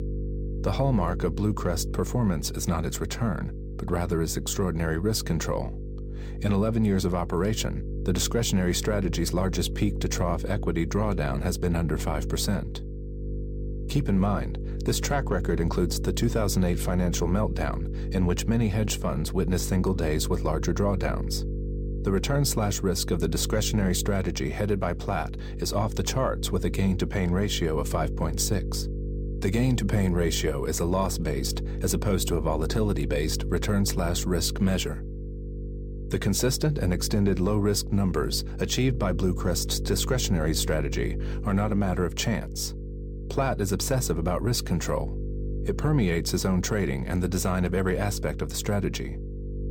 The hallmark of Bluecrest performance is not its return, but rather its extraordinary risk control. In eleven years of operation, the discretionary strategy's largest peak-to-trough equity drawdown has been under five percent. Keep in mind, this track record includes the two thousand eight financial meltdown, in which many hedge funds witnessed single days with larger drawdowns. The return slash risk of the discretionary strategy headed by Platt is off the charts with a gain to pain ratio of 5.6. The gain to pain ratio is a loss based, as opposed to a volatility based, return slash risk measure. The consistent and extended low risk numbers achieved by Bluecrest's discretionary strategy are not a matter of chance. Platt is obsessive about risk control, it permeates his own trading and the design of every aspect of the strategy.